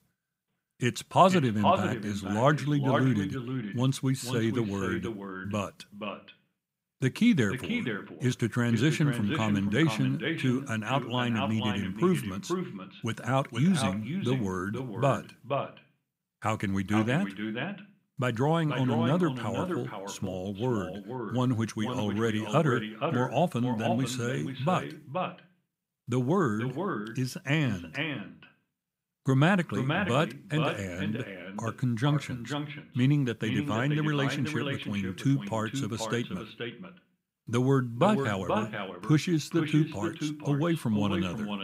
its positive impact is largely diluted once we say the word but. The key, therefore, is to transition from commendation to an outline of needed improvements without using the word but. How can we do that? By drawing on another powerful, small word, one which we already utter more often than we say but. The word is and. Grammatically, but and and are conjunctions, meaning that they define the relationship between two parts of a statement. The word but, however, pushes the two parts away from one another.